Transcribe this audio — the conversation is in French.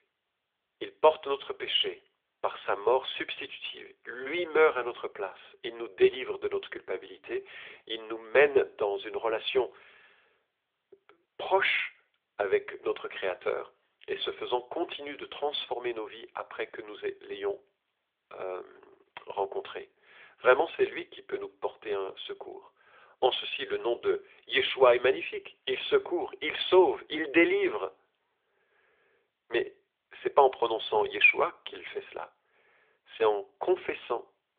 Il porte notre péché par sa mort substitutive. Lui meurt à notre place. Il nous délivre de notre culpabilité. Il nous mène dans une relation proche avec notre créateur et se faisant continue de transformer nos vies après que nous l'ayons euh, rencontré vraiment c'est lui qui peut nous porter un secours en ceci le nom de Yeshua est magnifique il secourt il sauve il délivre mais c'est pas en prononçant Yeshua qu'il fait cela c'est en confessant